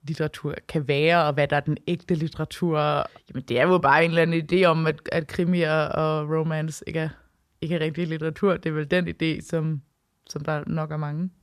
litteratur kan være, og hvad der er den ægte litteratur. Jamen, det er jo bare en eller anden idé om, at, at krimi og romance ikke er, ikke er rigtig litteratur. Det er vel den idé, som, som der nok er mange,